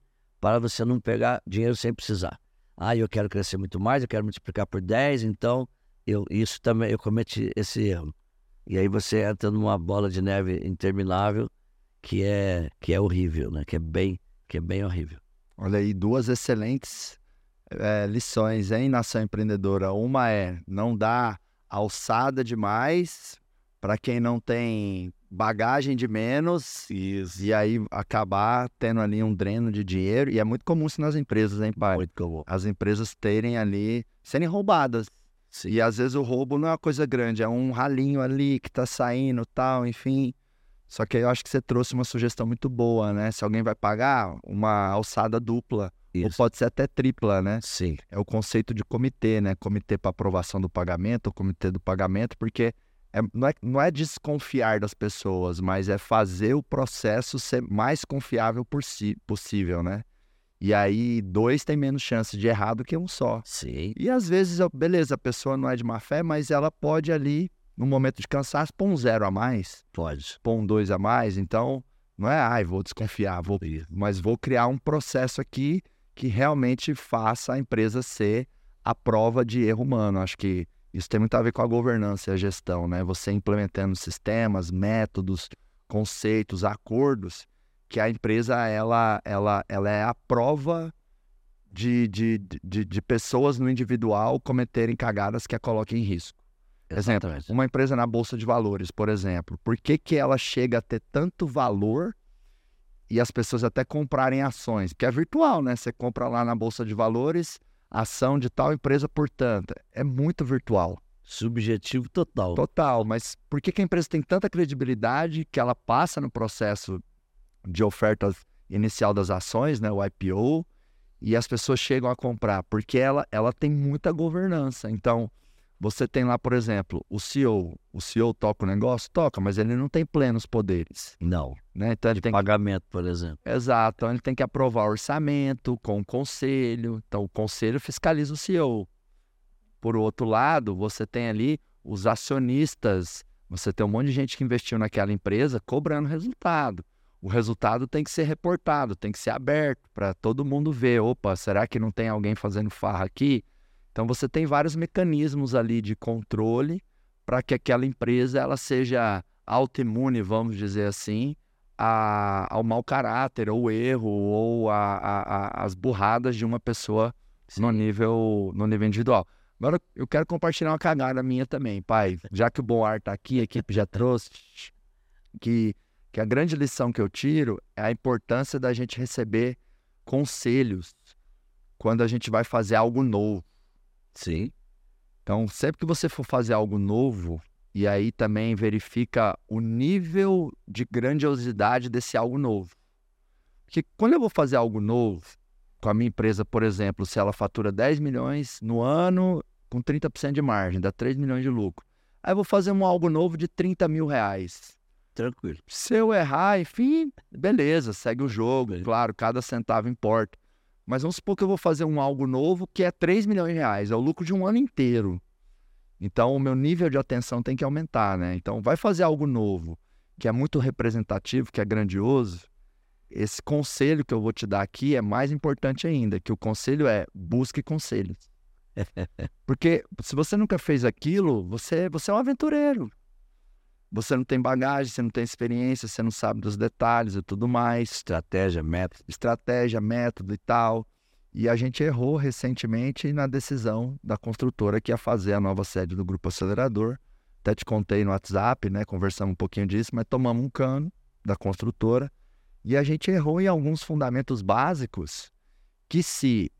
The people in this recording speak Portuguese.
para você não pegar dinheiro sem precisar. Ah, eu quero crescer muito mais, eu quero multiplicar por 10, então eu, isso também eu cometi esse erro. E aí, você entra numa bola de neve interminável que é que é horrível, né? que é bem, que é bem horrível. Olha aí, duas excelentes é, lições em nação empreendedora. Uma é não dar alçada demais para quem não tem bagagem de menos. Isso. E, e aí acabar tendo ali um dreno de dinheiro. E é muito comum isso nas empresas, hein, pai? Muito comum. As empresas terem ali serem roubadas. E às vezes o roubo não é uma coisa grande, é um ralinho ali que tá saindo tal, enfim. Só que aí eu acho que você trouxe uma sugestão muito boa, né? Se alguém vai pagar uma alçada dupla, Isso. ou pode ser até tripla, né? Sim. É o conceito de comitê, né? Comitê pra aprovação do pagamento, comitê do pagamento, porque é, não, é, não é desconfiar das pessoas, mas é fazer o processo ser mais confiável por si, possível, né? E aí, dois tem menos chance de errado que um só. Sim. E às vezes, beleza, a pessoa não é de má fé, mas ela pode ali, no momento de cansaço, pôr um zero a mais. Pode. Pôr um dois a mais. Então, não é, ai, vou desconfiar, vou. Mas vou criar um processo aqui que realmente faça a empresa ser a prova de erro humano. Acho que isso tem muito a ver com a governança e a gestão, né? Você implementando sistemas, métodos, conceitos, acordos. Que a empresa ela, ela, ela é a prova de, de, de, de pessoas no individual cometerem cagadas que a colocam em risco. Exatamente. Exemplo. Uma empresa na Bolsa de Valores, por exemplo. Por que, que ela chega a ter tanto valor e as pessoas até comprarem ações? que é virtual, né? Você compra lá na Bolsa de Valores a ação de tal empresa por tanta. É muito virtual. Subjetivo total. Total. Mas por que, que a empresa tem tanta credibilidade que ela passa no processo. De oferta inicial das ações, né, o IPO, e as pessoas chegam a comprar, porque ela, ela tem muita governança. Então, você tem lá, por exemplo, o CEO. O CEO toca o negócio? Toca, mas ele não tem plenos poderes. Não. Né? Então ele de tem pagamento, que... por exemplo. Exato. Então, ele tem que aprovar o orçamento com o um conselho. Então o conselho fiscaliza o CEO. Por outro lado, você tem ali os acionistas. Você tem um monte de gente que investiu naquela empresa cobrando resultado. O resultado tem que ser reportado, tem que ser aberto para todo mundo ver. Opa, será que não tem alguém fazendo farra aqui? Então você tem vários mecanismos ali de controle para que aquela empresa ela seja autoimune, vamos dizer assim, a, ao mau caráter, ou erro, ou a, a, a, as burradas de uma pessoa no nível, no nível individual. Agora, eu quero compartilhar uma cagada minha também, pai. Já que o Boar está aqui, a equipe já trouxe, que. A grande lição que eu tiro é a importância da gente receber conselhos quando a gente vai fazer algo novo. Sim. Então, sempre que você for fazer algo novo, e aí também verifica o nível de grandiosidade desse algo novo. Porque quando eu vou fazer algo novo, com a minha empresa, por exemplo, se ela fatura 10 milhões no ano com 30% de margem, dá 3 milhões de lucro, aí eu vou fazer um algo novo de 30 mil reais. Tranquilo. Se eu errar, enfim, beleza, segue o jogo, beleza. claro, cada centavo importa. Mas vamos supor que eu vou fazer um algo novo que é 3 milhões de reais. É o lucro de um ano inteiro. Então o meu nível de atenção tem que aumentar, né? Então, vai fazer algo novo que é muito representativo, que é grandioso. Esse conselho que eu vou te dar aqui é mais importante ainda, que o conselho é busque conselhos. Porque se você nunca fez aquilo, você, você é um aventureiro você não tem bagagem, você não tem experiência, você não sabe dos detalhes e tudo mais, estratégia, método, estratégia, método e tal. E a gente errou recentemente na decisão da construtora que ia fazer a nova sede do grupo acelerador. Até te contei no WhatsApp, né? Conversamos um pouquinho disso, mas tomamos um cano da construtora e a gente errou em alguns fundamentos básicos que se